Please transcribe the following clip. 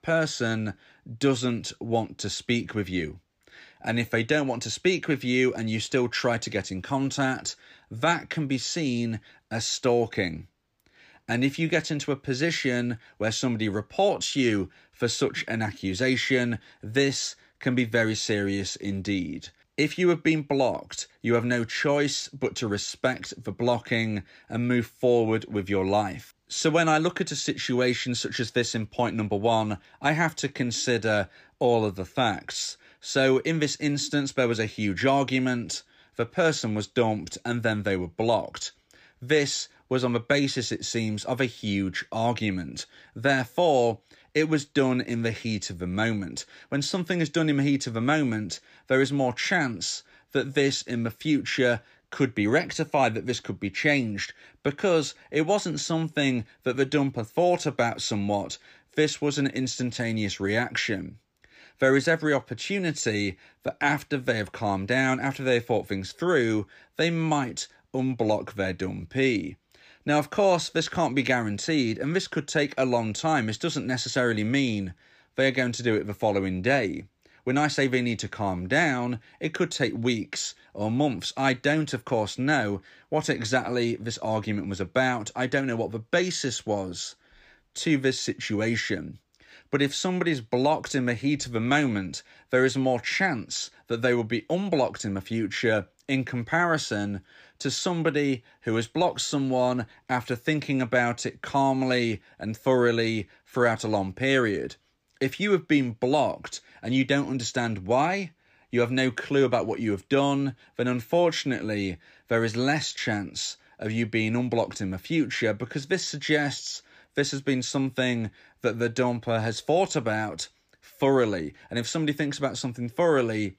person doesn't want to speak with you. And if they don't want to speak with you and you still try to get in contact, that can be seen as stalking. And if you get into a position where somebody reports you for such an accusation, this can be very serious indeed. If you have been blocked, you have no choice but to respect the blocking and move forward with your life. So when I look at a situation such as this in point number one, I have to consider all of the facts. So in this instance, there was a huge argument, the person was dumped, and then they were blocked. This was on the basis, it seems, of a huge argument. Therefore, it was done in the heat of the moment. When something is done in the heat of the moment, there is more chance that this in the future could be rectified, that this could be changed, because it wasn't something that the dumper thought about somewhat. This was an instantaneous reaction. There is every opportunity that after they have calmed down, after they have thought things through, they might unblock their dumpee. Now, of course, this can't be guaranteed, and this could take a long time. This doesn't necessarily mean they are going to do it the following day. When I say they need to calm down, it could take weeks or months. I don't, of course, know what exactly this argument was about. I don't know what the basis was to this situation. But if somebody's blocked in the heat of the moment, there is more chance that they will be unblocked in the future in comparison to somebody who has blocked someone after thinking about it calmly and thoroughly throughout a long period if you have been blocked and you don't understand why you have no clue about what you have done then unfortunately there is less chance of you being unblocked in the future because this suggests this has been something that the dumper has thought about thoroughly and if somebody thinks about something thoroughly